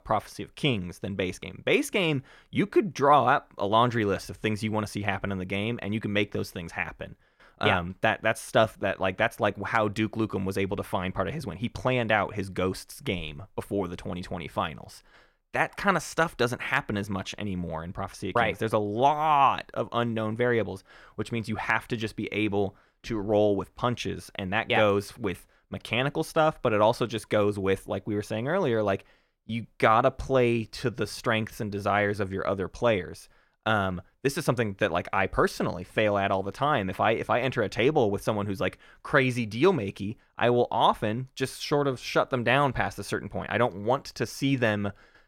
Prophecy of Kings than base game. Base game, you could draw up a laundry list of things you want to see happen in the game and you can make those things happen. Yeah. Um that, that's stuff that like that's like how Duke Lucum was able to find part of his win. He planned out his ghosts game before the twenty twenty finals. That kind of stuff doesn't happen as much anymore in prophecy of Kings. Right. There's a lot of unknown variables, which means you have to just be able to roll with punches. And that yeah. goes with mechanical stuff, but it also just goes with like we were saying earlier, like you got to play to the strengths and desires of your other players. Um, this is something that like I personally fail at all the time. If I if I enter a table with someone who's like crazy deal-makey, I will often just sort of shut them down past a certain point. I don't want to see them